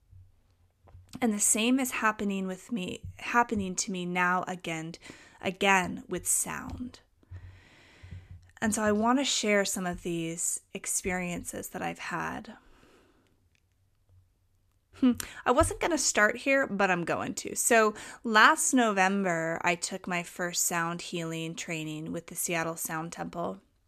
and the same is happening with me happening to me now again again with sound and so i want to share some of these experiences that i've had i wasn't going to start here but i'm going to so last november i took my first sound healing training with the seattle sound temple